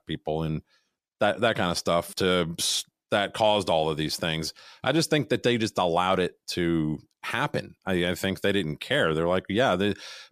people and that that kind of stuff to that caused all of these things i just think that they just allowed it to happen I, I think they didn't care they're like yeah they